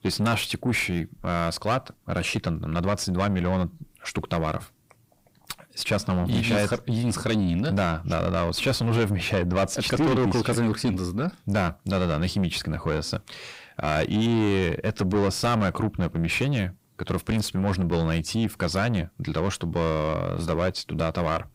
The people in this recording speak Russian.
То есть наш текущий э, склад рассчитан на 22 миллиона штук товаров. Сейчас нам он вмещает... хранение, да? Да, да, да. да. Вот сейчас он уже вмещает 20%. тысячи. От около казаневых синтеза, да? Да, да, да. да. На химической находятся. И это было самое крупное помещение, которое, в принципе, можно было найти в Казани для того, чтобы сдавать туда товар.